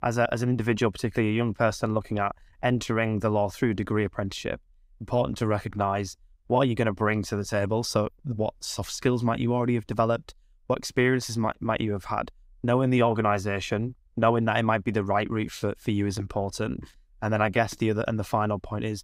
as, a, as an individual particularly a young person looking at entering the law through degree apprenticeship important to recognise what are you going to bring to the table so what soft skills might you already have developed what experiences might, might you have had knowing the organisation knowing that it might be the right route for, for you is important and then i guess the other and the final point is